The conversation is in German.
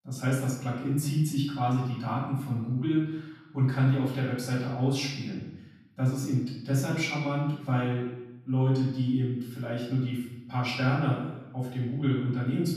Das heißt, das Plugin zieht sich quasi die Daten von Google und kann die auf der Webseite ausspielen. Das ist eben deshalb charmant, weil Leute, die eben vielleicht nur die paar Sterne auf dem